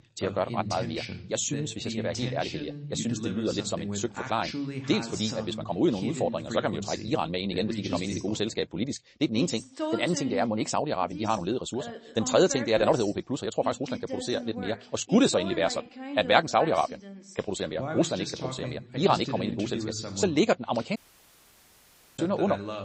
til at gøre det ret meget mere. Jeg synes, hvis jeg skal være helt ærlig, Helge, jeg synes, det lyder lidt som en søgt forklaring. Dels fordi, at hvis man kommer ud i nogle udfordringer, så kan man jo trække Iran med ind igen, hvis de kan komme ind i det gode selskab politisk. Det er den ene ting. Den anden ting, det er, at ikke Saudi-Arabien de har nogle ledige ressourcer. Den tredje ting, det er, der er noget, der hedder OPEC+, og jeg tror faktisk, at Rusland kan producere lidt mere. Og skulle det så endelig være sådan, at hverken Saudi-Arabien kan producere mere, Rusland ikke kan producere mere, Iran ikke kommer ind i det gode selskab, så ligger den amerikanske tynder under,